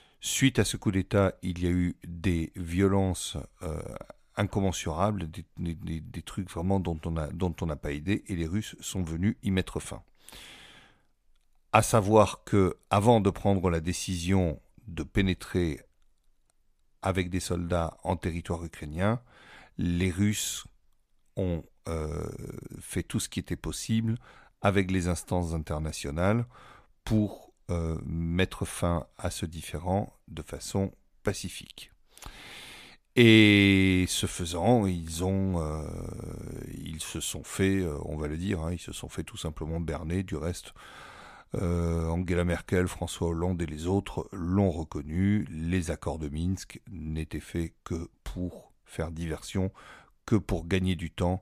Suite à ce coup d'État, il y a eu des violences euh, incommensurables, des, des, des trucs vraiment dont on n'a pas aidé, et les Russes sont venus y mettre fin. À savoir que, avant de prendre la décision de pénétrer avec des soldats en territoire ukrainien, les Russes ont euh, fait tout ce qui était possible avec les instances internationales. Pour euh, mettre fin à ce différent de façon pacifique. Et ce faisant, ils, ont, euh, ils se sont fait, on va le dire, hein, ils se sont fait tout simplement berner. Du reste, euh, Angela Merkel, François Hollande et les autres l'ont reconnu. Les accords de Minsk n'étaient faits que pour faire diversion, que pour gagner du temps,